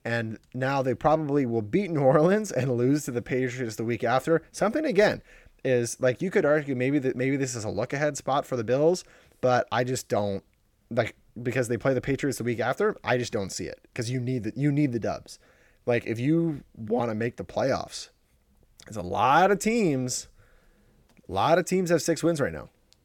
and now they probably will beat New Orleans and lose to the Patriots the week after. Something, again, is like you could argue maybe, that maybe this is a look-ahead spot for the Bills, but I just don't. Like, because they play the Patriots the week after, I just don't see it because you, you need the dubs. Like, if you want to make the playoffs, there's a lot of teams, a lot of teams have six wins right now.